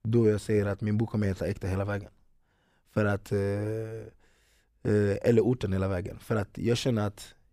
då jag säger att min bok kommer heta Äkta hela vägen. För att, uh, uh, eller Orten hela vägen. För att jag känner att